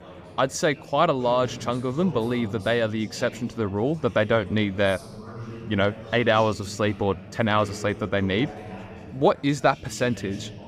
I'd say quite a large chunk of them believe that they are the exception to the rule, that they don't need their, you know, eight hours of sleep or ten hours of sleep that they need. What is that percentage